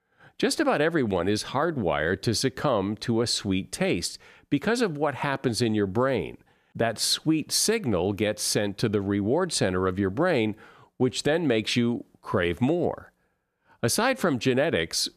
Just about everyone is hardwired to succumb to a sweet taste because of what happens in your brain. That sweet signal gets sent to the reward center of your brain, which then makes you crave more. Aside from genetics,